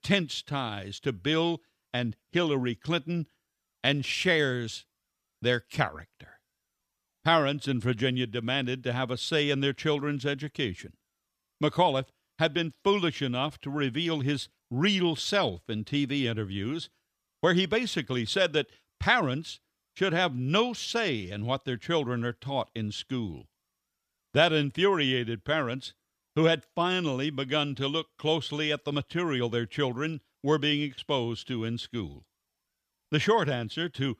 ties to Bill and Hillary Clinton and shares their character. Parents in Virginia demanded to have a say in their children's education. McAuliffe had been foolish enough to reveal his real self in TV interviews, where he basically said that parents should have no say in what their children are taught in school. That infuriated parents, who had finally begun to look closely at the material their children were being exposed to in school. The short answer to